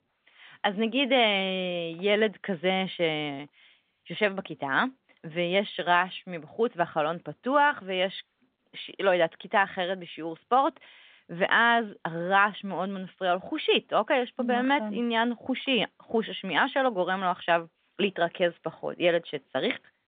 אז נגיד ילד כזה ש... שיושב בכיתה, ויש רעש מבחוץ והחלון פתוח, ויש, לא יודעת, כיתה אחרת בשיעור ספורט, ואז הרעש מאוד מפריע לו חושית, אוקיי, יש פה באמת נכון. עניין חושי, חוש השמיעה שלו גורם לו עכשיו להתרכז פחות. ילד שצריך